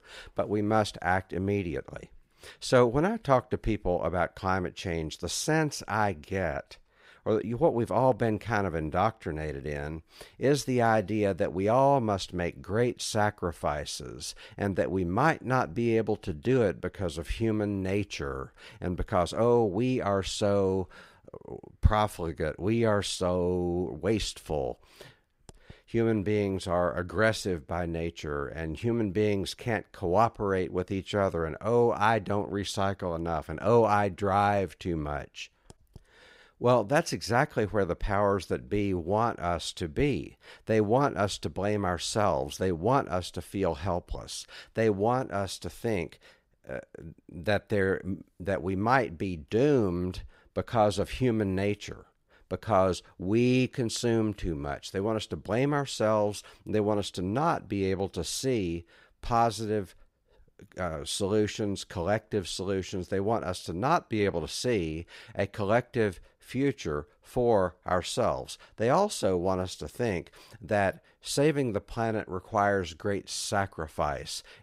but we must act immediately. So, when I talk to people about climate change, the sense I get, or that you, what we've all been kind of indoctrinated in, is the idea that we all must make great sacrifices and that we might not be able to do it because of human nature and because, oh, we are so profligate. We are so wasteful. Human beings are aggressive by nature, and human beings can't cooperate with each other and oh, I don't recycle enough and oh, I drive too much. Well, that's exactly where the powers that be want us to be. They want us to blame ourselves. They want us to feel helpless. They want us to think uh, that that we might be doomed, because of human nature because we consume too much they want us to blame ourselves they want us to not be able to see positive uh, solutions collective solutions they want us to not be able to see a collective future for ourselves they also want us to think that saving the planet requires great sacrifice